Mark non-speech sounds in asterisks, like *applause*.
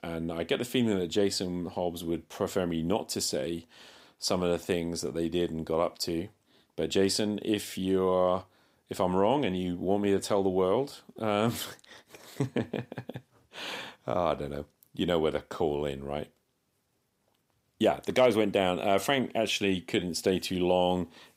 and I get the feeling that Jason Hobbs would prefer me not to say some of the things that they did and got up to. But Jason, if you are, if I'm wrong, and you want me to tell the world. Um, *laughs* Oh, I don't know. You know where to call in, right? Yeah, the guys went down. Uh, Frank actually couldn't stay too long.